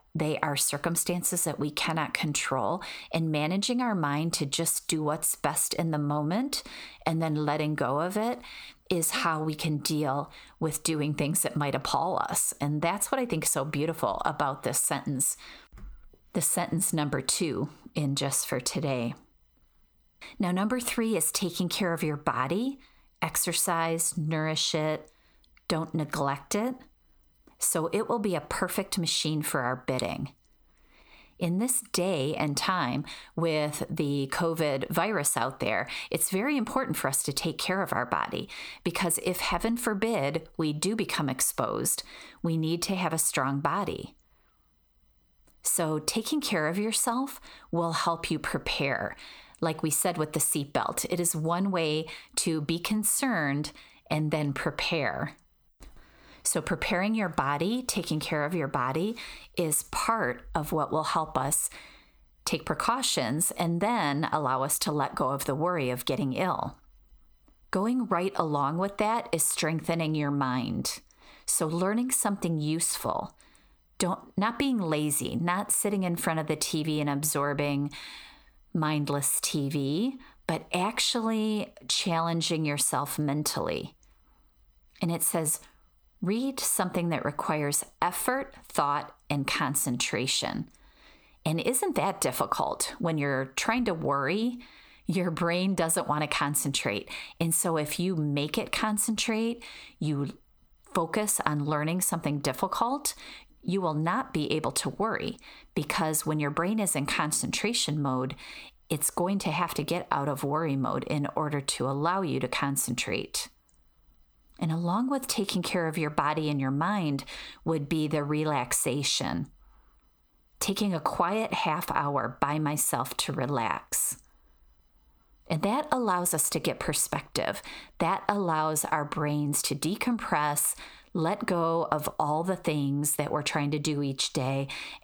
they are circumstances that we cannot control and managing our mind to just do what's best in the moment and then letting go of it is how we can deal with doing things that might appall us and that's what i think is so beautiful about this sentence the sentence number 2 in just for today now number 3 is taking care of your body exercise nourish it don't neglect it so it will be a perfect machine for our bidding in this day and time with the COVID virus out there, it's very important for us to take care of our body because if heaven forbid we do become exposed, we need to have a strong body. So, taking care of yourself will help you prepare. Like we said with the seatbelt, it is one way to be concerned and then prepare. So, preparing your body, taking care of your body, is part of what will help us take precautions and then allow us to let go of the worry of getting ill. Going right along with that is strengthening your mind. So learning something useful. Don't not being lazy, not sitting in front of the TV and absorbing mindless TV, but actually challenging yourself mentally. And it says read something that requires effort, thought and concentration. And isn't that difficult? When you're trying to worry, your brain doesn't want to concentrate. And so, if you make it concentrate, you focus on learning something difficult, you will not be able to worry. Because when your brain is in concentration mode, it's going to have to get out of worry mode in order to allow you to concentrate. And along with taking care of your body and your mind would be the relaxation. Taking a quiet half hour by myself to relax. And that allows us to get perspective. That allows our brains to decompress, let go of all the things that we're trying to do each day,